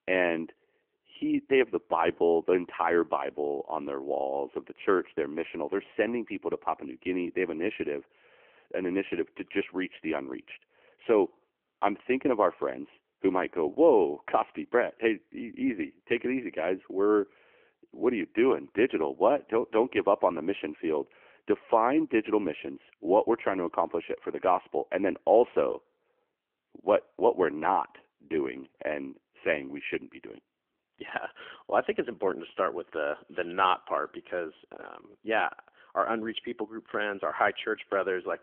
And he, they have the bible, the entire bible on their walls of the church. they're missional. they're sending people to papua new guinea. they have an initiative, an initiative to just reach the unreached. so i'm thinking of our friends who might go, whoa, costi brett, hey, e- easy, take it easy, guys. we're, what are you doing, digital? what don't, don't give up on the mission field. define digital missions. what we're trying to accomplish it for the gospel. and then also what what we're not doing and saying we shouldn't be doing. Yeah, well, I think it's important to start with the the not part because, um, yeah, our unreached people group friends, our high church brothers,